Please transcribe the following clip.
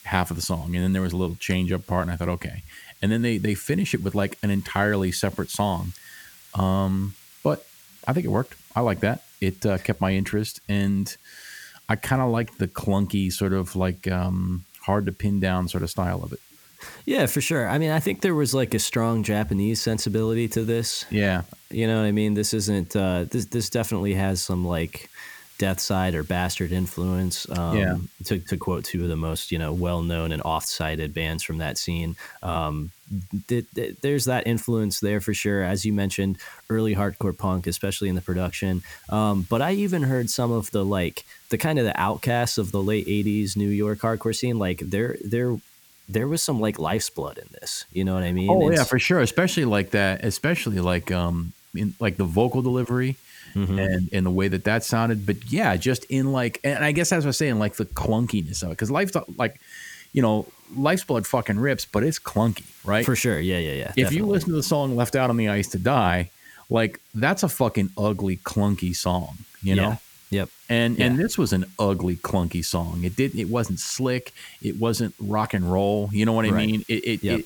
half of the song and then there was a little change up part and i thought okay and then they they finish it with like an entirely separate song um, but i think it worked i like that it uh, kept my interest and i kind of like the clunky sort of like um, hard to pin down sort of style of it yeah, for sure. I mean, I think there was like a strong Japanese sensibility to this. Yeah. You know what I mean? This isn't uh this this definitely has some like Death Side or Bastard influence um yeah. to to quote two of the most, you know, well-known and off-sided bands from that scene. Um th- th- there's that influence there for sure as you mentioned, early hardcore punk, especially in the production. Um but I even heard some of the like the kind of the Outcasts of the late 80s New York hardcore scene, like they're they're there was some like life's blood in this, you know what I mean? Oh it's- yeah, for sure. Especially like that, especially like, um, in like the vocal delivery mm-hmm. and, and the way that that sounded. But yeah, just in like, and I guess as I was saying, like the clunkiness of it, cause life's like, you know, life's blood fucking rips, but it's clunky. Right. For sure. Yeah. Yeah. Yeah. If Definitely. you listen to the song left out on the ice to die, like that's a fucking ugly clunky song, you know? Yeah. Yep. and yeah. and this was an ugly clunky song it didn't it wasn't slick it wasn't rock and roll you know what i right. mean it, it, yep. it